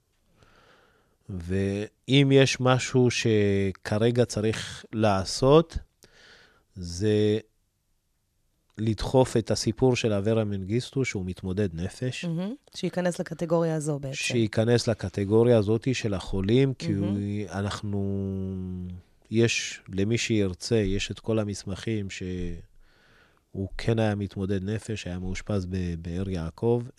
ואם יש משהו שכרגע צריך לעשות, זה... לדחוף את הסיפור של אברה מנגיסטו, שהוא מתמודד נפש. שייכנס לקטגוריה הזו בעצם. שייכנס לקטגוריה הזאת של החולים, כי אנחנו, יש, למי שירצה, יש את כל המסמכים שהוא כן היה מתמודד נפש, היה מאושפז בבאר יעקב